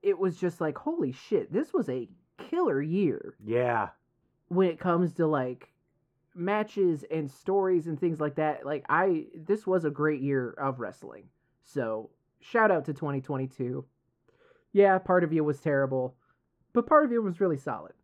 it was just like holy shit this was a killer year yeah when it comes to like Matches and stories and things like that. Like, I, this was a great year of wrestling. So, shout out to 2022. Yeah, part of you was terrible, but part of you was really solid.